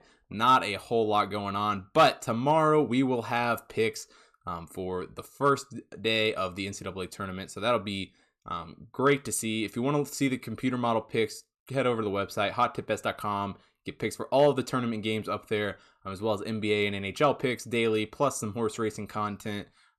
Not a whole lot going on. But tomorrow, we will have picks um, for the first day of the NCAA tournament. So that'll be um, great to see. If you want to see the computer model picks, head over to the website, HotTipBest.com picks for all of the tournament games up there um, as well as nba and nhl picks daily plus some horse racing content